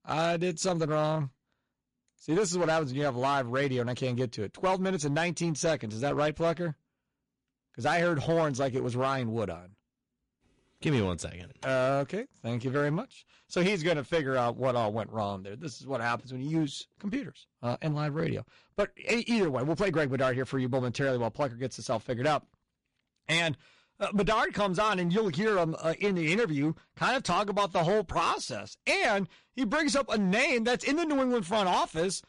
I did something wrong. See, this is what happens when you have live radio and I can't get to it. 12 minutes and 19 seconds. Is that right, Plucker? Because I heard horns like it was Ryan Wood on. Give me one second. Okay. Thank you very much. So he's going to figure out what all went wrong there. This is what happens when you use computers in uh, live radio. But either way, we'll play Greg Bedard here for you momentarily while Plucker gets this all figured out. And. Uh, bedard comes on and you'll hear him uh, in the interview kind of talk about the whole process and he brings up a name that's in the new england front office